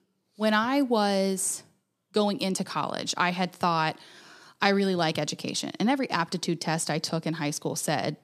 when i was going into college i had thought i really like education and every aptitude test i took in high school said